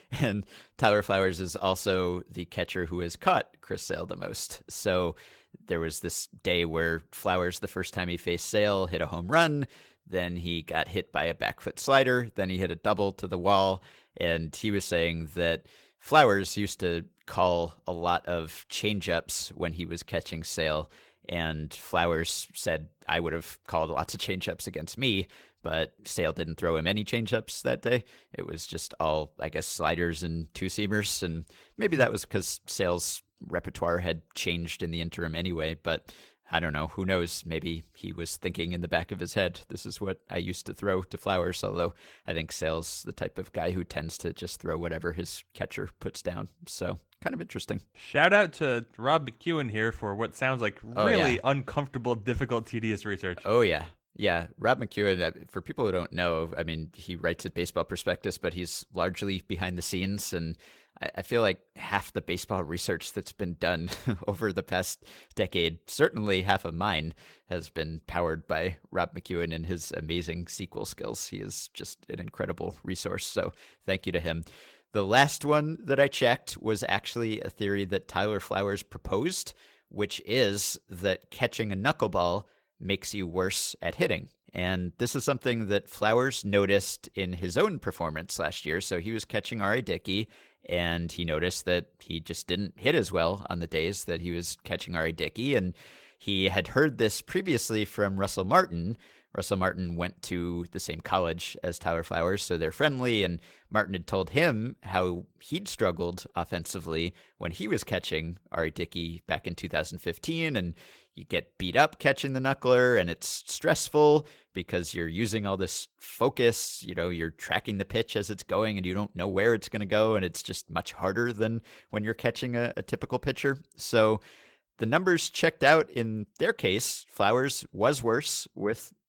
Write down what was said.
and Tyler Flowers is also the catcher who has caught Chris Sale the most. So there was this day where Flowers, the first time he faced Sale, hit a home run. Then he got hit by a back foot slider. Then he hit a double to the wall. And he was saying that Flowers used to call a lot of changeups when he was catching Sale, and Flowers said I would have called lots of change ups against me, but Sale didn't throw him any change ups that day. It was just all, I guess, sliders and two seamers, and maybe that was because Sale's repertoire had changed in the interim anyway, but I don't know. Who knows? Maybe he was thinking in the back of his head. This is what I used to throw to flowers. Although I think Sale's the type of guy who tends to just throw whatever his catcher puts down. So, kind of interesting. Shout out to Rob McEwen here for what sounds like oh, really yeah. uncomfortable, difficult, tedious research. Oh, yeah. Yeah, Rob McEwen, for people who don't know, I mean, he writes at Baseball Perspectives, but he's largely behind the scenes. And I feel like half the baseball research that's been done over the past decade, certainly half of mine, has been powered by Rob McEwen and his amazing sequel skills. He is just an incredible resource. So thank you to him. The last one that I checked was actually a theory that Tyler Flowers proposed, which is that catching a knuckleball makes you worse at hitting. And this is something that Flowers noticed in his own performance last year. So he was catching Ari Dickey, and he noticed that he just didn't hit as well on the days that he was catching Ari Dickey and he had heard this previously from Russell Martin. Russell Martin went to the same college as Tower Flowers, so they're friendly. And Martin had told him how he'd struggled offensively when he was catching Ari Dickey back in 2015. And you get beat up catching the knuckler, and it's stressful because you're using all this focus. You know, you're tracking the pitch as it's going, and you don't know where it's going to go. And it's just much harder than when you're catching a, a typical pitcher. So, the numbers checked out in their case, Flowers was worse with